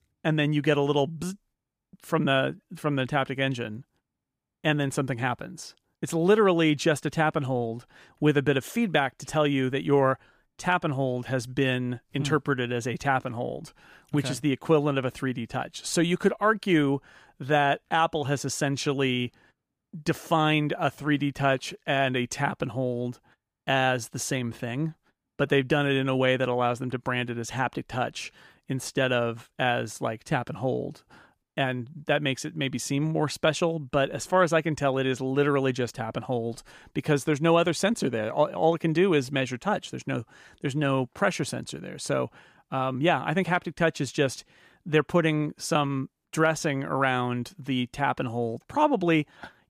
and then you get a little. Bzzz, from the From the taptic engine, and then something happens. It's literally just a tap and hold with a bit of feedback to tell you that your tap and hold has been interpreted mm. as a tap and hold, which okay. is the equivalent of a three d touch. So you could argue that Apple has essentially defined a three d touch and a tap and hold as the same thing, but they've done it in a way that allows them to brand it as haptic touch instead of as like tap and hold. And that makes it maybe seem more special, but as far as I can tell, it is literally just tap and hold because there's no other sensor there. All, all it can do is measure touch. There's no, there's no pressure sensor there. So, um, yeah, I think haptic touch is just they're putting some dressing around the tap and hold. Probably,